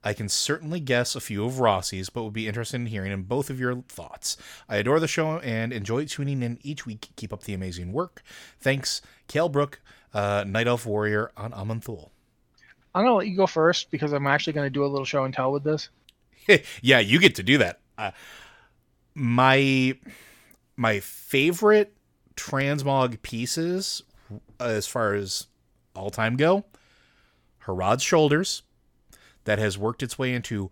I can certainly guess a few of Rossi's, but would be interested in hearing in both of your thoughts. I adore the show and enjoy tuning in each week. Keep up the amazing work. Thanks. Kale Brook, uh, night elf warrior on Amonthul. I'm going to let you go first because I'm actually going to do a little show and tell with this. yeah, you get to do that. Uh, my, my favorite transmog pieces uh, as far as all time, go Harad's shoulders. That has worked its way into